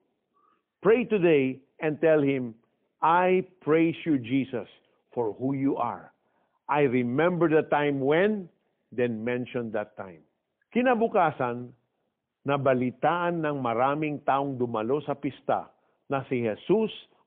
Pray today and tell him, I praise you, Jesus, for who you are. I remember the time when, then mention that time. Kinabukasan, nabalitaan ng maraming taong dumalo sa pista na si Jesus